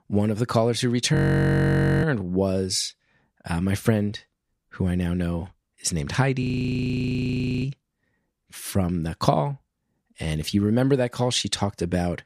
one of the callers who returned was uh, my friend, who I now know is named Heidi from the call. And if you remember that call, she talked about